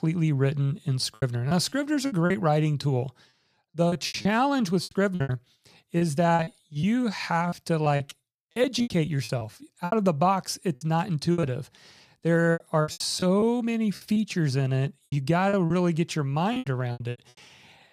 written in Scrivener. Now, Scrivener is a great writing tool. The challenge with Scrivener is that you have to like educate yourself out of the box. It's not intuitive. There are so many features in it. You got to really get your mind around it.